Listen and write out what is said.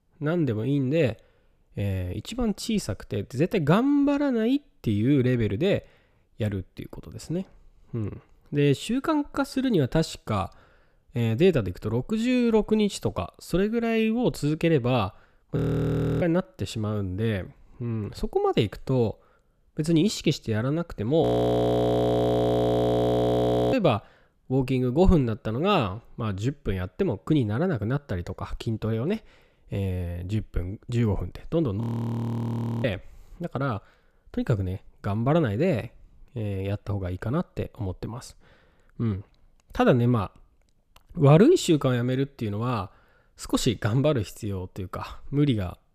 。何でもいいんで、えー、一番小さくて、絶対頑張らないっていうレベルでやるっていうことですね。うん、で、習慣化するには確か、えー、データでいくと66日とか、それぐらいを続ければ、慣になってしまうんで、うん、そこまでいくと、別に意識してやらなくてもえば、ウォーキング5分だったのが、まあ10分やっても苦にならなくなったりとか、筋トレをね、10分、15分ってどんどん伸で、だから、とにかくね、頑張らないでやった方がいいかなって思ってます。うん。ただね、まあ、悪い習慣をやめるっていうのは、少し頑張る必要というか、無理が